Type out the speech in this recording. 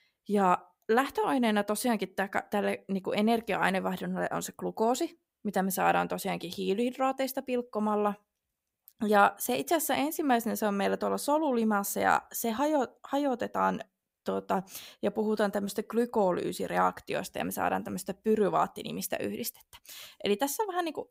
Ja lähtöaineena tosiaankin tälle, tälle niin kuin on se glukoosi, mitä me saadaan tosiaankin hiilihydraateista pilkkomalla, ja se itse asiassa ensimmäisenä se on meillä tuolla solulimassa ja se hajo- hajotetaan tuota, ja puhutaan tämmöistä glykolyysireaktiosta ja me saadaan tämmöistä pyryvaattinimistä yhdistettä. Eli tässä on vähän niin kuin